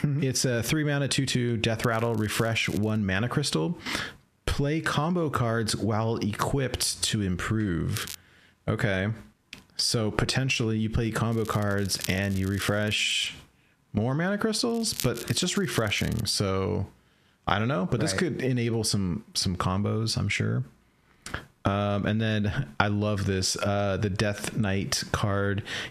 it's a three mana two two death rattle refresh one mana crystal. Play combo cards while equipped to improve. Okay, so potentially you play combo cards and you refresh more mana crystals, but it's just refreshing. So I don't know, but right. this could enable some some combos, I'm sure. Um, and then I love this. Uh, the Death Knight card